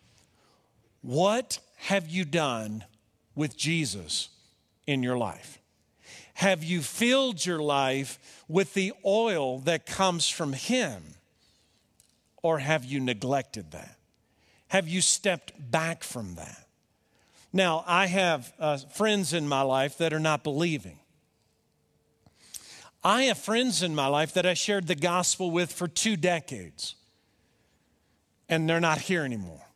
What have you done with Jesus in your life? Have you filled your life with the oil that comes from Him? Or have you neglected that? Have you stepped back from that? Now, I have uh, friends in my life that are not believing. I have friends in my life that I shared the gospel with for two decades, and they're not here anymore.